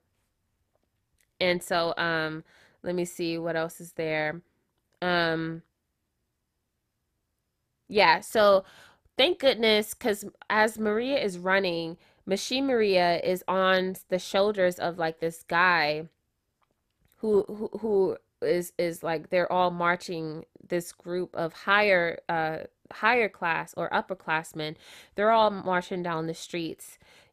And so um let me see what else is there. Um yeah, so thank goodness, cause as Maria is running, Machine Maria is on the shoulders of like this guy who who, who is is like they're all marching this group of higher uh higher class or upper classmen. They're all marching down the streets